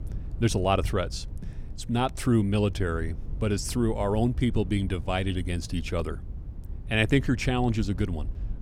there's a lot of threats. It's not through military, but it's through our own people being divided against each other. And I think your challenge is a good one.